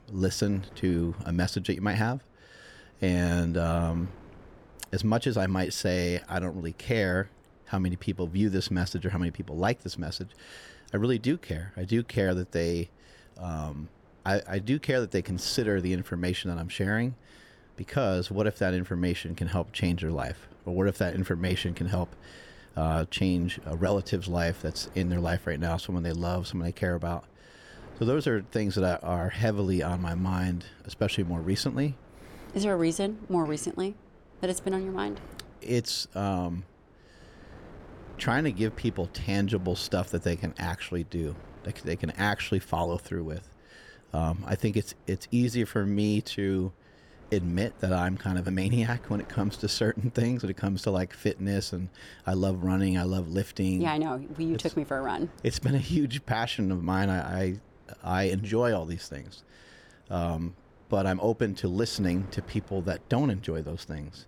listen to a message that you might have. And um, as much as I might say I don't really care how many people view this message or how many people like this message, I really do care. I do care that they. Um, I, I do care that they consider the information that I'm sharing, because what if that information can help change their life? Or what if that information can help uh, change a relative's life that's in their life right now? Someone they love, someone they care about. So those are things that are heavily on my mind, especially more recently. Is there a reason more recently that it's been on your mind? It's um, trying to give people tangible stuff that they can actually do that they can actually follow through with. Um, I think it's it's easier for me to admit that I'm kind of a maniac when it comes to certain things. When it comes to like fitness and I love running, I love lifting. Yeah, I know you it's, took me for a run. It's been a huge passion of mine. I, I i enjoy all these things um, but i'm open to listening to people that don't enjoy those things